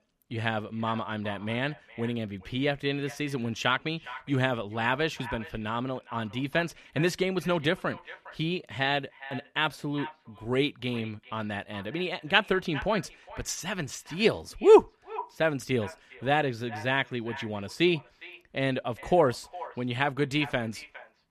you have mama i'm that man winning mvp after the end of the season when shock me you have lavish who's been phenomenal on defense and this game was no different he had an absolute great game on that end. I mean, he got 13 points, but seven steals. Woo! Seven steals. That is exactly what you want to see. And of course, when you have good defense,